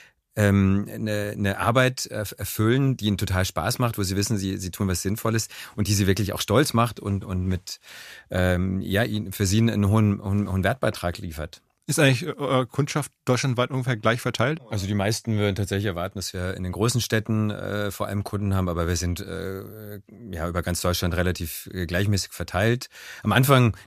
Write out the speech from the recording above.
ähm, eine, eine Arbeit erfüllen, die ihnen total Spaß macht, wo sie wissen, sie, sie tun was Sinnvolles und die sie wirklich auch stolz macht und, und mit ähm, ja, für sie einen, einen hohen, hohen Wertbeitrag liefert. Ist eigentlich Kundschaft Deutschlandweit ungefähr gleich verteilt? Also die meisten würden tatsächlich erwarten, dass wir in den großen Städten äh, vor allem Kunden haben, aber wir sind äh, ja über ganz Deutschland relativ gleichmäßig verteilt. Am Anfang,